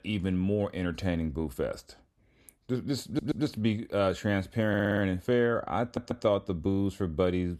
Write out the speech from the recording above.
even more entertaining boo fest. Just just, just to be uh, transparent and fair, I thought the boos for Buddy's